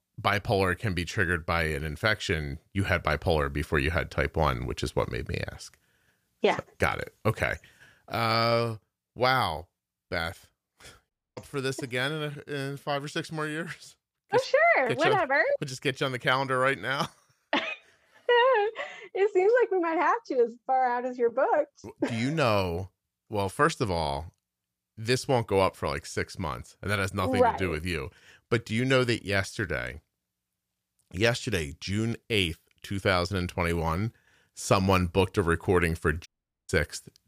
bipolar can be triggered by an infection, you had bipolar before you had type one, which is what made me ask. Yeah. So, got it. Okay. Uh, wow, Beth, up for this again in, a, in five or six more years? Oh, well, sure. Whatever. On, we'll just get you on the calendar right now. It seems like we might have to as far out as your books. Do you know? Well, first of all, this won't go up for like six months, and that has nothing right. to do with you. But do you know that yesterday, yesterday, June 8th, 2021, someone booked a recording for June 6th,